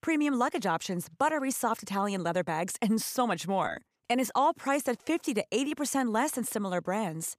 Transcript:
premium luggage options, buttery soft Italian leather bags, and so much more. And is all priced at 50 to 80% less than similar brands.